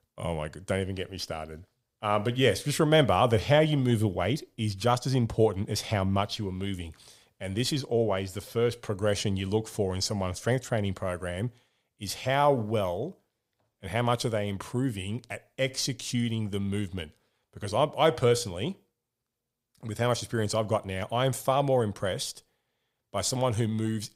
Oh my god! Don't even get me started. Uh, but yes, just remember that how you move a weight is just as important as how much you are moving. And this is always the first progression you look for in someone's strength training program: is how well and how much are they improving at executing the movement? Because I, I personally, with how much experience I've got now, I am far more impressed by someone who moves